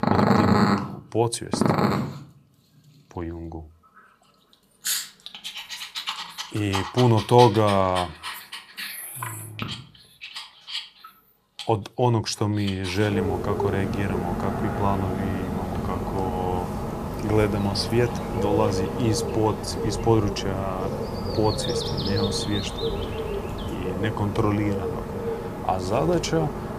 kolektivnu podsvijest po Jungu. I puno toga od onog što mi želimo kako reagiramo, kakvi planovi imamo kako gledamo svijet dolazi iz područja podsvijesti, neosviještenog i nekontroliranog. A zadaća